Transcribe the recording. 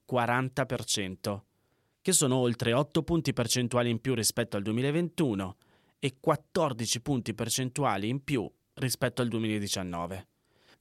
che sono oltre 8 punti percentuali in più rispetto al 2021 e 14 punti percentuali in più rispetto al 2019.